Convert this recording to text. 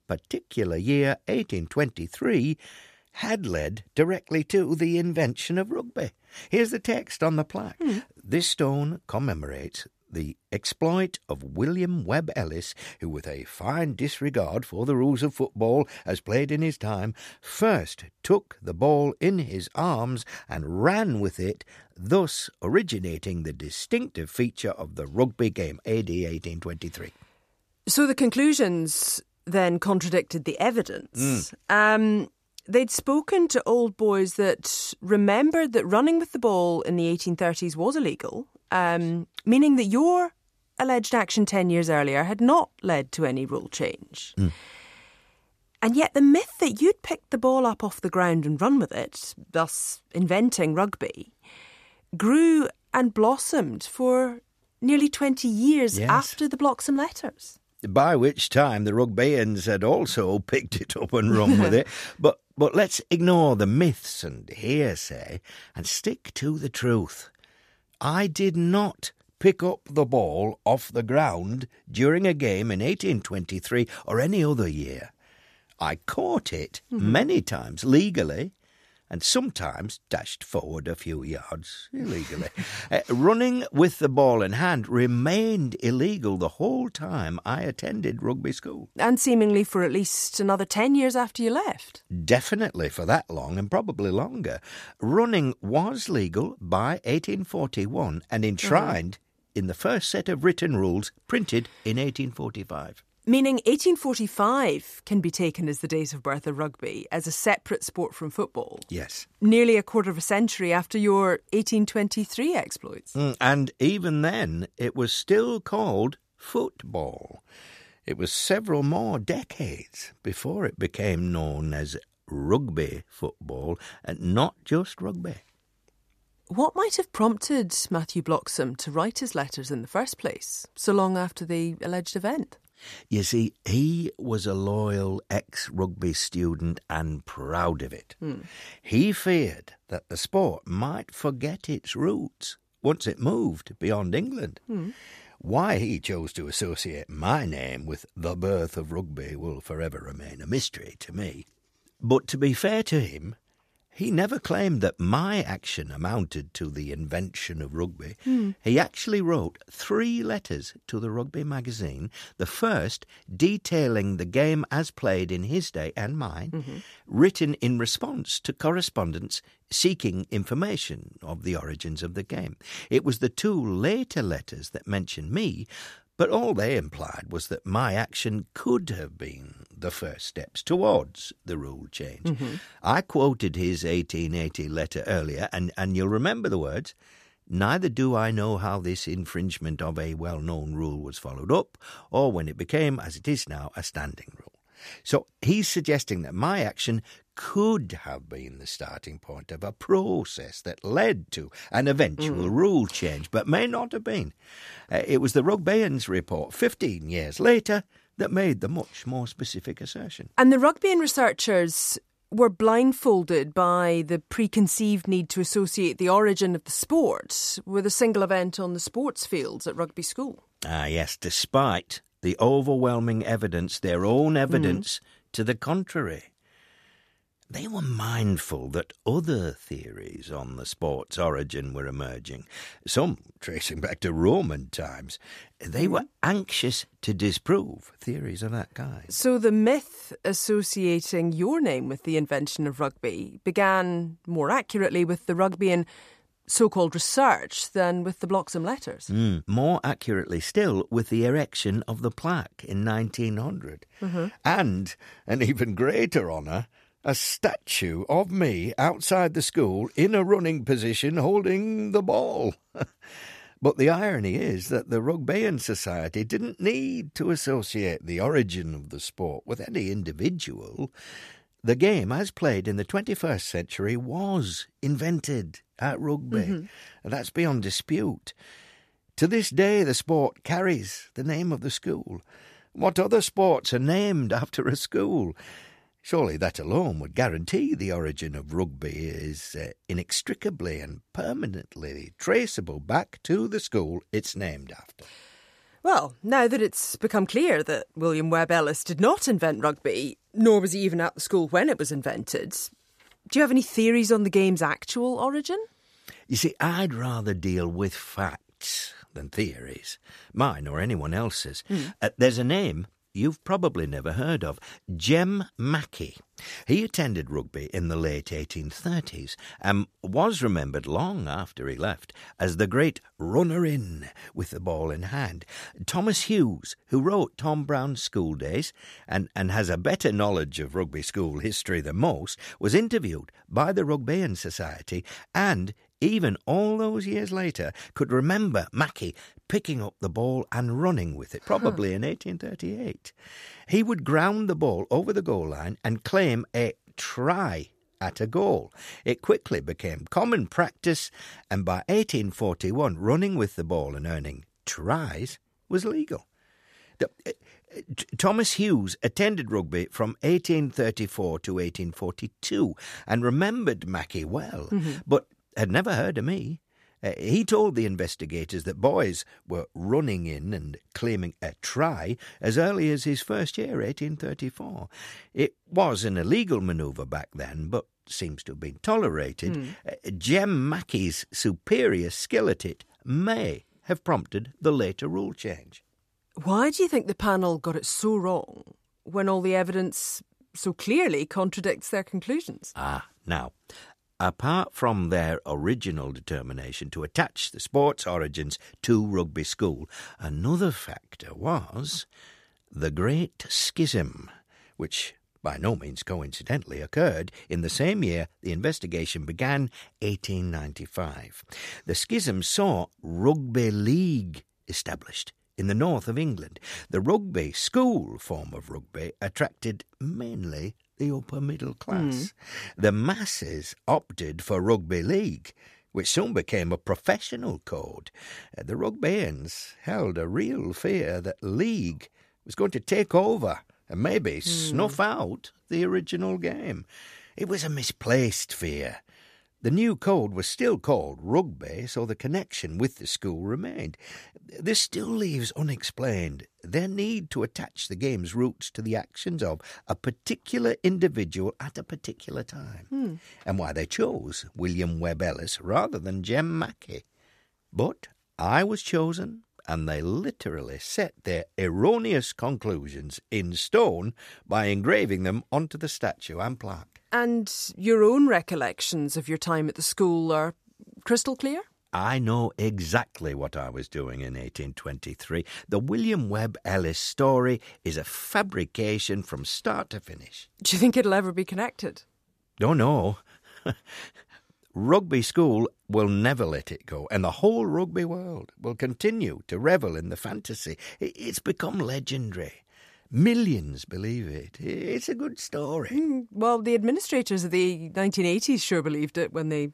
particular year, 1823, had led directly to the invention of rugby. Here's the text on the plaque. Mm. This stone commemorates the exploit of William Webb Ellis who with a fine disregard for the rules of football as played in his time first took the ball in his arms and ran with it thus originating the distinctive feature of the rugby game AD 1823 so the conclusions then contradicted the evidence mm. um They'd spoken to old boys that remembered that running with the ball in the 1830s was illegal, um, meaning that your alleged action ten years earlier had not led to any rule change. Mm. And yet, the myth that you'd picked the ball up off the ground and run with it, thus inventing rugby, grew and blossomed for nearly 20 years yes. after the Bloxam letters. By which time, the rugbyans had also picked it up and run with it, but. But let's ignore the myths and hearsay and stick to the truth. I did not pick up the ball off the ground during a game in 1823 or any other year. I caught it mm-hmm. many times legally. And sometimes dashed forward a few yards illegally. uh, running with the ball in hand remained illegal the whole time I attended rugby school. And seemingly for at least another 10 years after you left. Definitely for that long and probably longer. Running was legal by 1841 and enshrined uh-huh. in the first set of written rules printed in 1845 meaning 1845 can be taken as the date of birth of rugby as a separate sport from football yes nearly a quarter of a century after your 1823 exploits mm, and even then it was still called football it was several more decades before it became known as rugby football and not just rugby what might have prompted matthew bloxham to write his letters in the first place so long after the alleged event you see, he was a loyal ex rugby student and proud of it. Mm. he feared that the sport might forget its roots once it moved beyond england. Mm. why he chose to associate my name with the birth of rugby will forever remain a mystery to me. but to be fair to him. He never claimed that my action amounted to the invention of rugby. Mm. He actually wrote three letters to the rugby magazine, the first detailing the game as played in his day and mine, mm-hmm. written in response to correspondents seeking information of the origins of the game. It was the two later letters that mentioned me, but all they implied was that my action could have been. The first steps towards the rule change. Mm-hmm. I quoted his 1880 letter earlier, and, and you'll remember the words Neither do I know how this infringement of a well known rule was followed up, or when it became, as it is now, a standing rule. So he's suggesting that my action could have been the starting point of a process that led to an eventual mm. rule change, but may not have been. Uh, it was the Rugbayans report 15 years later. That made the much more specific assertion. And the rugby and researchers were blindfolded by the preconceived need to associate the origin of the sport with a single event on the sports fields at Rugby School. Ah, yes, despite the overwhelming evidence, their own evidence mm. to the contrary. They were mindful that other theories on the sport's origin were emerging, some tracing back to Roman times. They mm. were anxious to disprove theories of that kind. So, the myth associating your name with the invention of rugby began more accurately with the rugby and so called research than with the blocks and letters. Mm. More accurately still, with the erection of the plaque in 1900. Mm-hmm. And an even greater honour. A statue of me outside the school in a running position holding the ball. but the irony is that the Rugbyan society didn't need to associate the origin of the sport with any individual. The game, as played in the 21st century, was invented at Rugby. Mm-hmm. And that's beyond dispute. To this day, the sport carries the name of the school. What other sports are named after a school? Surely that alone would guarantee the origin of rugby is uh, inextricably and permanently traceable back to the school it's named after. Well, now that it's become clear that William Webb Ellis did not invent rugby, nor was he even at the school when it was invented, do you have any theories on the game's actual origin? You see, I'd rather deal with facts than theories, mine or anyone else's. Mm. Uh, there's a name you've probably never heard of, Jem Mackey. He attended rugby in the late 1830s and was remembered long after he left as the great runner-in with the ball in hand. Thomas Hughes, who wrote Tom Brown's School Days and, and has a better knowledge of rugby school history than most, was interviewed by the Rugby and Society and... Even all those years later could remember Mackey picking up the ball and running with it, probably huh. in eighteen thirty eight he would ground the ball over the goal line and claim a try at a goal. It quickly became common practice, and by eighteen forty one running with the ball and earning tries was legal. The, uh, th- Thomas Hughes attended rugby from eighteen thirty four to eighteen forty two and remembered Mackey well mm-hmm. but had never heard of me. Uh, he told the investigators that boys were running in and claiming a try as early as his first year, 1834. It was an illegal manoeuvre back then, but seems to have been tolerated. Jem hmm. uh, Mackey's superior skill at it may have prompted the later rule change. Why do you think the panel got it so wrong when all the evidence so clearly contradicts their conclusions? Ah, now. Apart from their original determination to attach the sport's origins to Rugby School, another factor was the Great Schism, which by no means coincidentally occurred in the same year the investigation began, 1895. The schism saw Rugby League established. In the north of England, the rugby school form of rugby attracted mainly the upper middle class. Mm. The masses opted for rugby league, which soon became a professional code. Uh, the rugbyans held a real fear that league was going to take over and maybe mm. snuff out the original game. It was a misplaced fear. The new code was still called rugby, so the connection with the school remained. This still leaves unexplained their need to attach the game's roots to the actions of a particular individual at a particular time, hmm. and why they chose William Webb Ellis rather than Jem Mackey. But I was chosen. And they literally set their erroneous conclusions in stone by engraving them onto the statue and plaque. And your own recollections of your time at the school are crystal clear? I know exactly what I was doing in 1823. The William Webb Ellis story is a fabrication from start to finish. Do you think it'll ever be connected? Don't oh, know. Rugby School. Will never let it go, and the whole rugby world will continue to revel in the fantasy. It's become legendary. Millions believe it. It's a good story. Mm, well, the administrators of the 1980s sure believed it when they